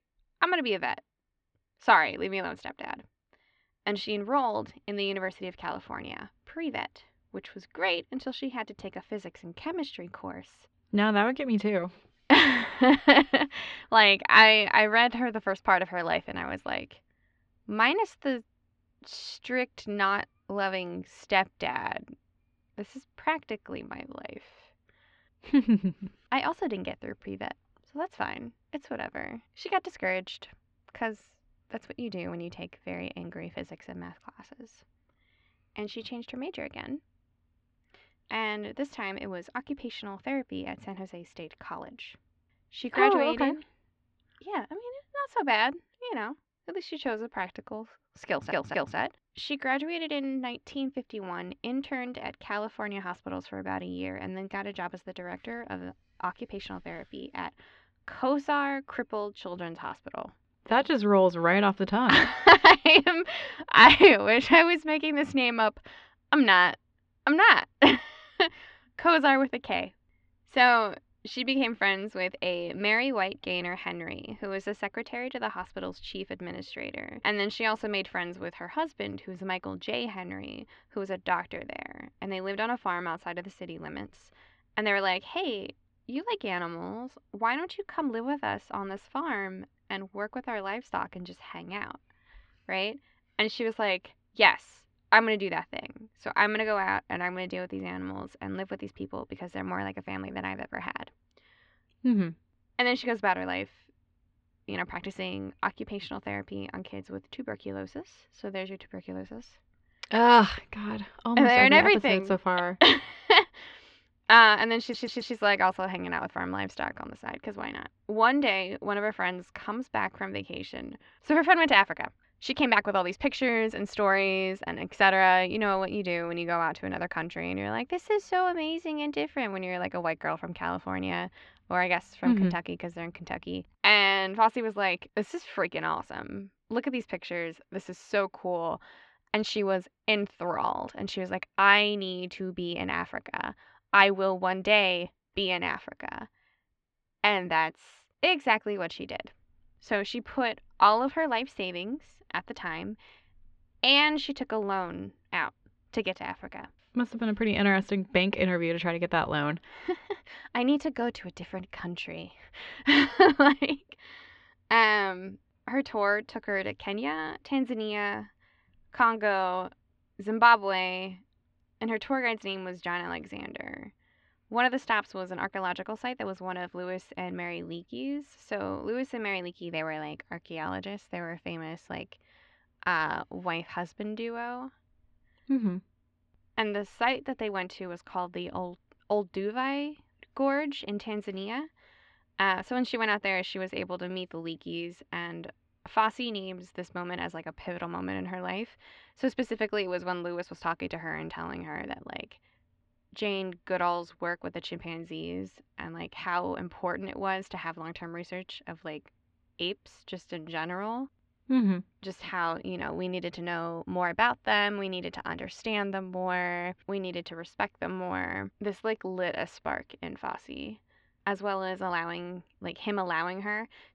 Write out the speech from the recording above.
I'm gonna be a vet. Sorry, leave me alone, stepdad. And she enrolled in the University of California, pre vet, which was great until she had to take a physics and chemistry course. No, that would get me too. like I I read her the first part of her life and I was like, Minus the strict not loving stepdad, this is practically my life. I also didn't get through pre vet, so that's fine. It's whatever. She got discouraged because that's what you do when you take very angry physics and math classes. And she changed her major again. And this time it was occupational therapy at San Jose State College. She graduated. Oh, okay. Yeah, I mean, not so bad, you know. At least she chose a practical skill set. She graduated in 1951, interned at California hospitals for about a year, and then got a job as the director of occupational therapy at COSAR Crippled Children's Hospital. That just rolls right off the tongue. I wish I was making this name up. I'm not. I'm not. COSAR with a K. So. She became friends with a Mary White Gainer Henry, who was the secretary to the hospital's chief administrator. And then she also made friends with her husband, who's Michael J. Henry, who was a doctor there. and they lived on a farm outside of the city limits. and they were like, "Hey, you like animals. Why don't you come live with us on this farm and work with our livestock and just hang out?" Right? And she was like, "Yes." I'm gonna do that thing. So I'm gonna go out and I'm gonna deal with these animals and live with these people because they're more like a family than I've ever had. Mm-hmm. And then she goes about her life, you know, practicing occupational therapy on kids with tuberculosis. So there's your tuberculosis. Oh God! Almost and every everything so far. uh, and then she's like also hanging out with farm livestock on the side because why not? One day, one of her friends comes back from vacation. So her friend went to Africa. She came back with all these pictures and stories and et cetera. You know what you do when you go out to another country and you're like, this is so amazing and different when you're like a white girl from California or I guess from mm-hmm. Kentucky because they're in Kentucky. And Fossey was like, this is freaking awesome. Look at these pictures. This is so cool. And she was enthralled and she was like, I need to be in Africa. I will one day be in Africa. And that's exactly what she did. So she put all of her life savings at the time and she took a loan out to get to Africa. Must have been a pretty interesting bank interview to try to get that loan. I need to go to a different country. like um her tour took her to Kenya, Tanzania, Congo, Zimbabwe and her tour guide's name was John Alexander one of the stops was an archaeological site that was one of lewis and mary leakey's so lewis and mary leakey they were like archaeologists they were a famous like uh, wife husband duo Mm-hmm. and the site that they went to was called the old, old duvai gorge in tanzania uh, so when she went out there she was able to meet the leakeys and fossy names this moment as like a pivotal moment in her life so specifically it was when lewis was talking to her and telling her that like Jane Goodall's work with the chimpanzees and like how important it was to have long term research of like apes just in general. Mm-hmm. Just how, you know, we needed to know more about them. We needed to understand them more. We needed to respect them more. This like lit a spark in Fosse, as well as allowing like him allowing her